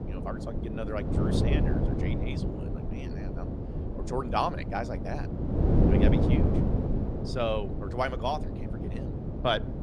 you know, if I can get another like Drew Sanders or Jaden Hazelwood, like man, yeah, man, that or Jordan Dominic, guys like that, like that'd be huge. So or Dwight McLaughlin, can't forget him. But